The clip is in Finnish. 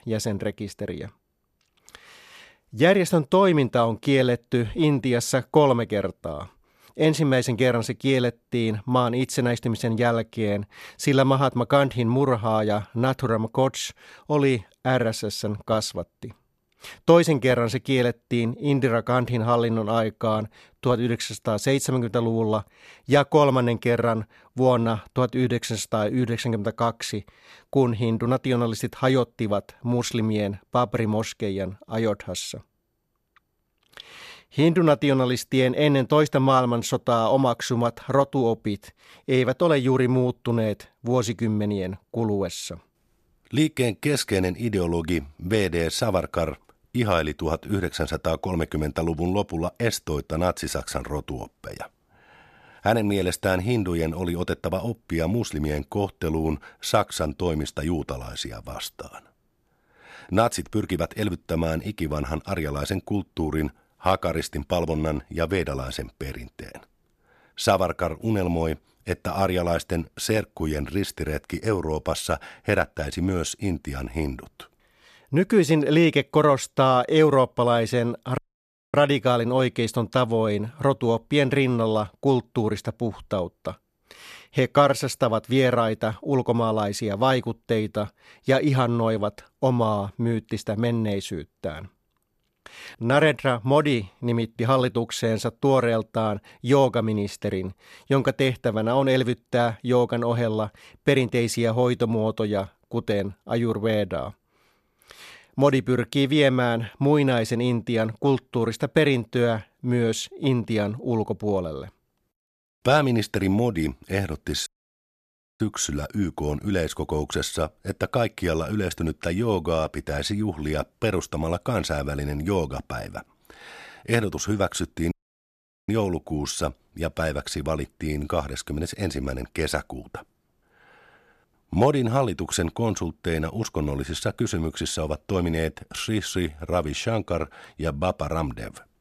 jäsenrekisteriä. Järjestön toiminta on kielletty Intiassa kolme kertaa. Ensimmäisen kerran se kiellettiin maan itsenäistymisen jälkeen, sillä Mahatma Gandhin murhaaja Nathuram Koch oli RSSn kasvatti. Toisen kerran se kiellettiin Indira Gandhin hallinnon aikaan 1970-luvulla ja kolmannen kerran vuonna 1992, kun hindunationalistit hajottivat muslimien paprimoskeijan ajothassa. Hindunationalistien ennen toista maailmansotaa omaksumat rotuopit eivät ole juuri muuttuneet vuosikymmenien kuluessa. Liikkeen keskeinen ideologi V.D. Savarkar ihaili 1930-luvun lopulla estoitta natsisaksan rotuoppeja. Hänen mielestään hindujen oli otettava oppia muslimien kohteluun Saksan toimista juutalaisia vastaan. Natsit pyrkivät elvyttämään ikivanhan arjalaisen kulttuurin Hakaristin palvonnan ja vedalaisen perinteen. Savarkar unelmoi, että arjalaisten serkkujen ristiretki Euroopassa herättäisi myös Intian hindut. Nykyisin liike korostaa eurooppalaisen radikaalin oikeiston tavoin rotuoppien rinnalla kulttuurista puhtautta. He karsastavat vieraita, ulkomaalaisia vaikutteita ja ihannoivat omaa myyttistä menneisyyttään. Narendra Modi nimitti hallitukseensa tuoreeltaan joogaministerin, jonka tehtävänä on elvyttää joogan ohella perinteisiä hoitomuotoja, kuten ajurvedaa. Modi pyrkii viemään muinaisen Intian kulttuurista perintöä myös Intian ulkopuolelle. Pääministeri Modi ehdotti syksyllä YK yleiskokouksessa, että kaikkialla yleistynyttä joogaa pitäisi juhlia perustamalla kansainvälinen joogapäivä. Ehdotus hyväksyttiin joulukuussa ja päiväksi valittiin 21. kesäkuuta. Modin hallituksen konsultteina uskonnollisissa kysymyksissä ovat toimineet Sri Ravi Shankar ja Baba Ramdev.